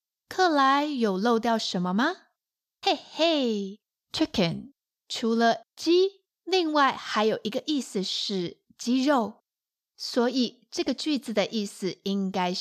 克莱有漏掉什么吗？嘿、hey, 嘿、hey,，chicken 除了鸡，另外还有一个意思是鸡肉，所以这个句子的意思应该